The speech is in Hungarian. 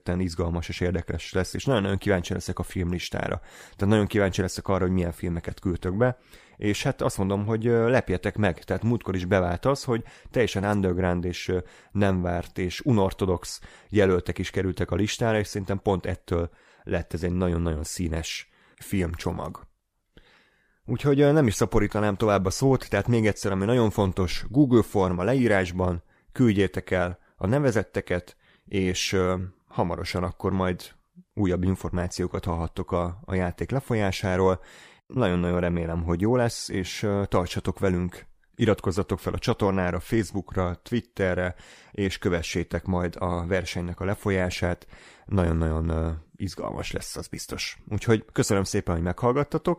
izgalmas és érdekes lesz, és nagyon-nagyon kíváncsi leszek a filmlistára. Tehát nagyon kíváncsi leszek arra, hogy milyen filmeket küldök be. És hát azt mondom, hogy lepjetek meg, tehát múltkor is bevált az, hogy teljesen underground és nem várt és unortodox jelöltek is kerültek a listára, és szerintem pont ettől lett ez egy nagyon nagyon színes filmcsomag. Úgyhogy nem is szaporítanám tovább a szót, tehát még egyszer ami nagyon fontos, Google Forma leírásban, küldjétek el a nevezetteket, és hamarosan akkor majd újabb információkat hallhatok a, a játék lefolyásáról nagyon-nagyon remélem, hogy jó lesz, és uh, tartsatok velünk, iratkozzatok fel a csatornára, Facebookra, Twitterre, és kövessétek majd a versenynek a lefolyását. Nagyon-nagyon uh, izgalmas lesz az biztos. Úgyhogy köszönöm szépen, hogy